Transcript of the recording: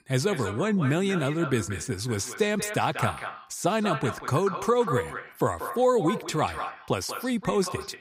as over 1 million other businesses with Stamps.com. Sign up with Code Program for a four week trial plus free postage